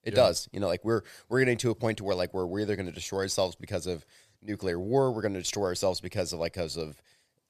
does, you know, like we're we're getting to a point to where like we're we're either going to destroy ourselves because of nuclear war, we're going to destroy ourselves because of like because of